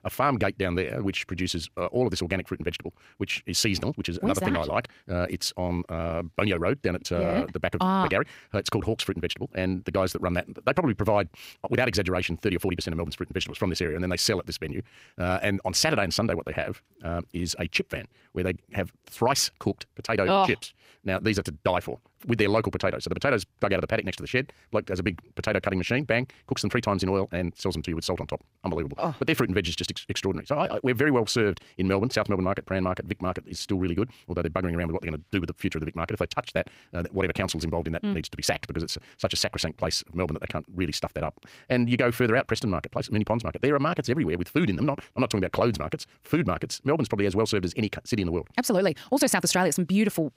a farm gate down there which produces uh, all of this organic fruit and vegetable, which is seasonal, which is Where's another that? thing i like. Uh, it's on uh, bonio road, down at uh, yeah. the back of the uh. gary. Uh, it's called hawk's fruit and vegetable, and the guys that run that, they probably provide, without exaggeration, 30 or 40% of melbourne's fruit and vegetables from this area, and then they sell at this venue. Uh, and on saturday and sunday, what they have, um, is a chip van where they have thrice cooked potato oh. chips. Now, these are to die for with their local potatoes. So the potatoes dug out of the paddock next to the shed. Bloke has a big potato cutting machine, bang, cooks them three times in oil and sells them to you with salt on top. Unbelievable. Oh. But their fruit and veg is just ex- extraordinary. So I, I, we're very well served in Melbourne. South Melbourne market, Pran market, Vic market is still really good. Although they're buggering around with what they're going to do with the future of the Vic market. If they touch that, uh, whatever councils involved in that mm. needs to be sacked because it's a, such a sacrosanct place of Melbourne that they can't really stuff that up. And you go further out, Preston Market Place, many Ponds Market. There are markets everywhere with food in them. Not I'm not talking about clothes markets, food markets. Melbourne's probably as well served as any city in the world. Absolutely. Also, South Australia, some beautiful,